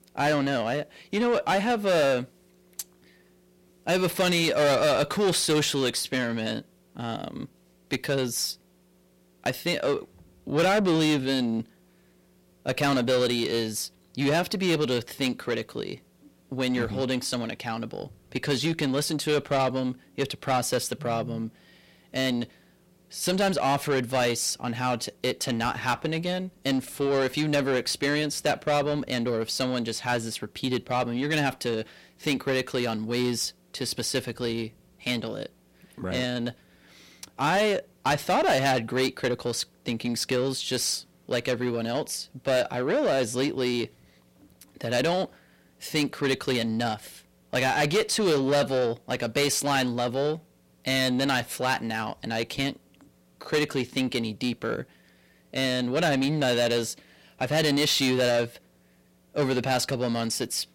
i don't know i you know i have a i have a funny or a, a cool social experiment um because i think uh, what i believe in accountability is you have to be able to think critically when you're mm-hmm. holding someone accountable because you can listen to a problem you have to process the problem and sometimes offer advice on how to it to not happen again and for if you never experienced that problem and or if someone just has this repeated problem you're going to have to think critically on ways to specifically handle it right. and i i thought i had great critical thinking skills just like everyone else but i realized lately that i don't think critically enough like i, I get to a level like a baseline level and then i flatten out and i can't Critically think any deeper. And what I mean by that is, I've had an issue that I've, over the past couple of months, it's